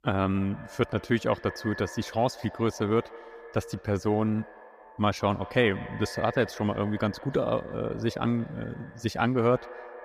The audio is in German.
Ähm, führt natürlich auch dazu, dass die Chance viel größer wird, dass die Person mal schauen, okay, das hat er jetzt schon mal irgendwie ganz gut äh, sich, an, äh, sich angehört.